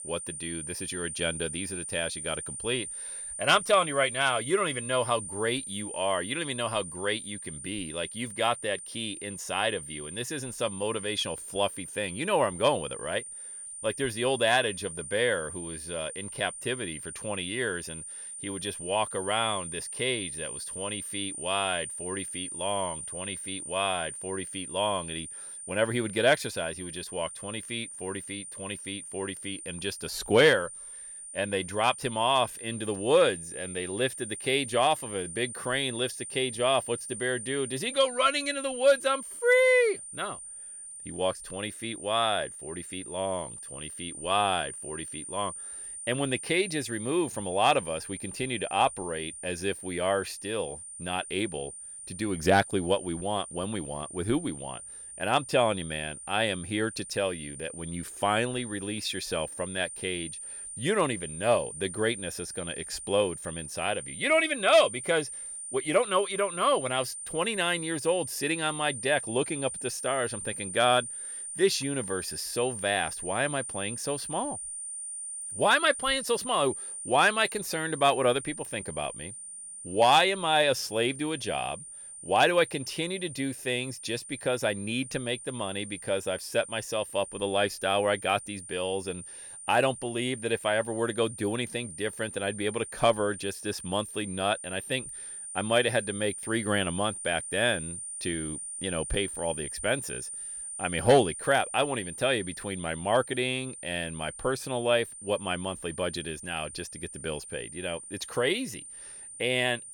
what to do. This is your agenda. These are the tasks you got to complete. And I'm telling you right now, you don't even know how great you are. You don't even know how great you can be. Like, you've got that key inside of you. And this isn't some motivational, fluffy thing. You know where I'm going with it, right? Like there's the old adage of the bear who was uh, in captivity for 20 years, and he would just walk around this cage that was 20 feet wide, 40 feet long, 20 feet wide, 40 feet long. And he, whenever he would get exercise, he would just walk 20 feet, 40 feet, 20 feet, 40 feet, in just a square. And they dropped him off into the woods, and they lifted the cage off of it. The big crane lifts the cage off. What's the bear do? Does he go running into the woods? I'm free. No. He walks 20 feet wide, 40 feet long, 20 feet wide, 40 feet long. And when the cage is removed from a lot of us, we continue to operate as if we are still not able to do exactly what we want, when we want, with who we want. And I'm telling you, man, I am here to tell you that when you finally release yourself from that cage, you don't even know the greatness that's going to explode from inside of you. You don't even know because what you don't know, what you don't know. when i was 29 years old, sitting on my deck looking up at the stars, i'm thinking, god, this universe is so vast. why am i playing so small? why am i playing so small? why am i concerned about what other people think about me? why am i a slave to a job? why do i continue to do things just because i need to make the money because i've set myself up with a lifestyle where i got these bills and i don't believe that if i ever were to go do anything different, then i'd be able to cover just this monthly nut. and i think, I might have had to make 3 grand a month back then to, you know, pay for all the expenses. I mean, holy crap, I won't even tell you between my marketing and my personal life what my monthly budget is now just to get the bills paid. You know, it's crazy. And